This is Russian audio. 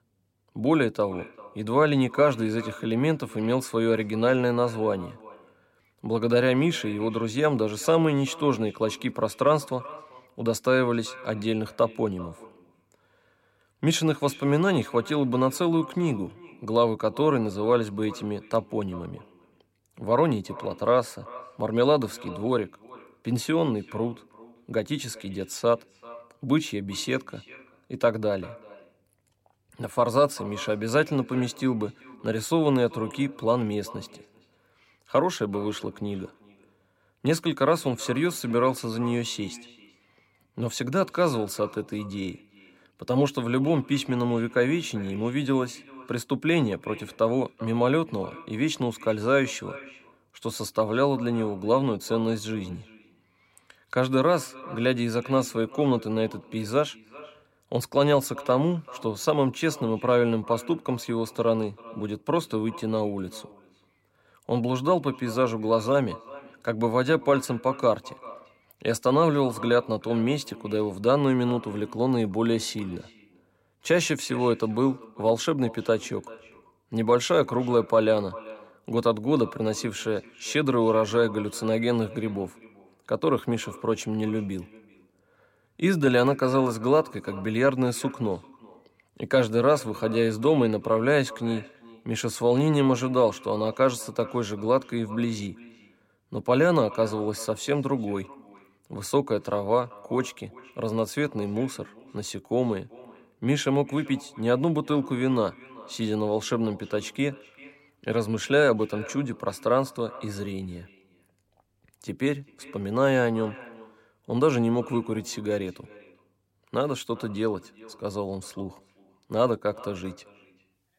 Более того, едва ли не каждый из этих элементов имел свое оригинальное название. Благодаря Мише и его друзьям даже самые ничтожные клочки пространства удостаивались отдельных топонимов. Мишиных воспоминаний хватило бы на целую книгу, главы которой назывались бы этими топонимами. Вороний теплотрасса, Мармеладовский дворик, Пенсионный пруд, Готический детсад, Бычья беседка и так далее. На форзации Миша обязательно поместил бы нарисованный от руки план местности. Хорошая бы вышла книга. Несколько раз он всерьез собирался за нее сесть, но всегда отказывался от этой идеи потому что в любом письменном увековечении ему виделось преступление против того мимолетного и вечно ускользающего, что составляло для него главную ценность жизни. Каждый раз, глядя из окна своей комнаты на этот пейзаж, он склонялся к тому, что самым честным и правильным поступком с его стороны будет просто выйти на улицу. Он блуждал по пейзажу глазами, как бы водя пальцем по карте – и останавливал взгляд на том месте, куда его в данную минуту влекло наиболее сильно. Чаще всего это был волшебный пятачок, небольшая круглая поляна, год от года приносившая щедрый урожай галлюциногенных грибов, которых Миша, впрочем, не любил. Издали она казалась гладкой, как бильярдное сукно, и каждый раз, выходя из дома и направляясь к ней, Миша с волнением ожидал, что она окажется такой же гладкой и вблизи, но поляна оказывалась совсем другой, высокая трава, кочки, разноцветный мусор, насекомые. Миша мог выпить не одну бутылку вина, сидя на волшебном пятачке и размышляя об этом чуде пространства и зрения. Теперь, вспоминая о нем, он даже не мог выкурить сигарету. «Надо что-то делать», — сказал он вслух. «Надо как-то жить».